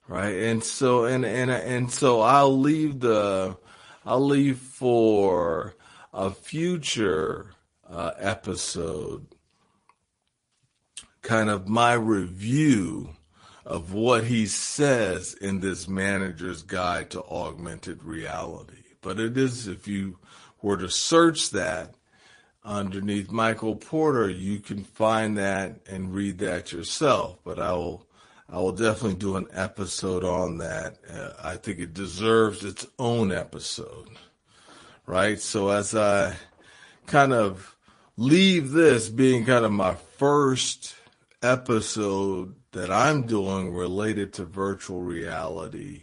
right and so and and, and so I'll leave the I'll leave for a future uh, episode kind of my review of what he says in this manager's guide to augmented reality but it is if you were to search that underneath michael porter you can find that and read that yourself but i will i will definitely do an episode on that uh, i think it deserves its own episode right so as i kind of leave this being kind of my first episode that i'm doing related to virtual reality